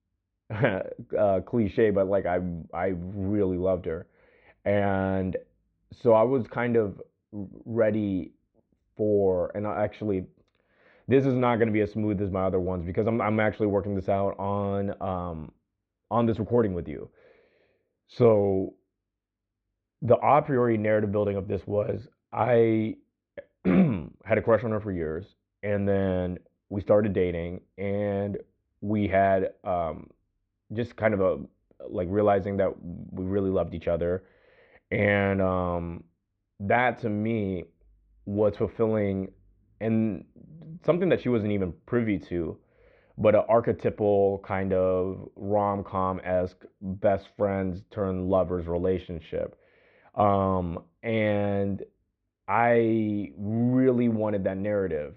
uh cliche but like i i really loved her and so i was kind of ready for and I actually this is not going to be as smooth as my other ones because I'm, I'm actually working this out on um on this recording with you so the a priori narrative building of this was i had a crush on her for years and then we started dating and we had um just kind of a like realizing that we really loved each other and um, that to me was fulfilling and something that she wasn't even privy to but an archetypal kind of rom-com-esque best friends turn lovers relationship um, and i really wanted that